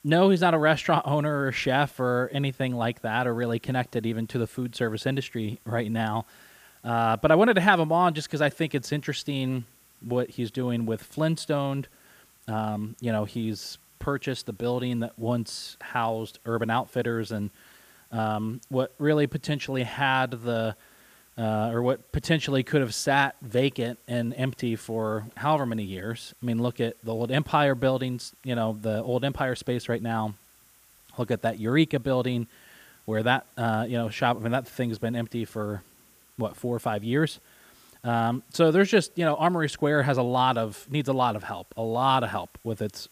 no he's not a restaurant owner or chef or anything like that or really connected even to the food service industry right now uh, but i wanted to have him on just because i think it's interesting what he's doing with flintstoned um, you know he's purchased the building that once housed urban outfitters and um, what really potentially had the uh, or, what potentially could have sat vacant and empty for however many years. I mean, look at the old Empire buildings, you know, the old Empire space right now. Look at that Eureka building where that, uh, you know, shop, I mean, that thing's been empty for what, four or five years. Um, so, there's just, you know, Armory Square has a lot of needs, a lot of help, a lot of help with its